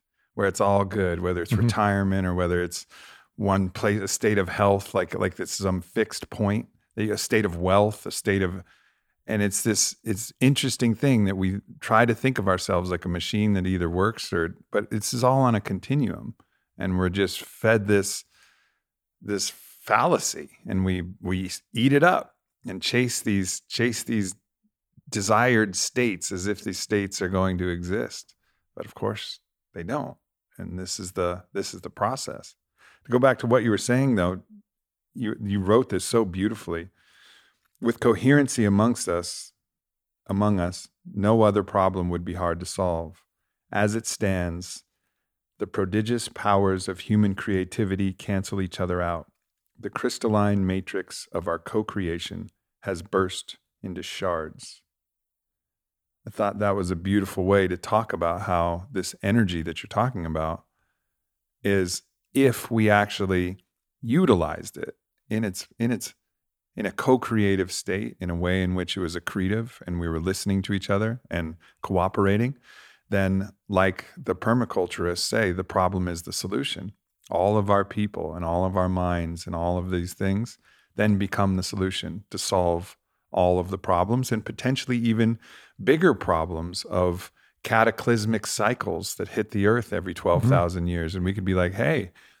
where it's all good whether it's mm-hmm. retirement or whether it's one place, a state of health, like, like this is some fixed point, a state of wealth, a state of, and it's this, it's interesting thing that we try to think of ourselves like a machine that either works or, but this is all on a continuum. And we're just fed this, this fallacy and we, we eat it up and chase these, chase these desired states as if these states are going to exist. But of course they don't. And this is the, this is the process to go back to what you were saying though you, you wrote this so beautifully with coherency amongst us among us no other problem would be hard to solve as it stands the prodigious powers of human creativity cancel each other out the crystalline matrix of our co-creation has burst into shards i thought that was a beautiful way to talk about how this energy that you're talking about is if we actually utilized it in its, in its, in a co-creative state, in a way in which it was accretive and we were listening to each other and cooperating, then like the permaculturists say, the problem is the solution. All of our people and all of our minds and all of these things then become the solution to solve all of the problems and potentially even bigger problems of cataclysmic cycles that hit the earth every 12,000 years and we could be like hey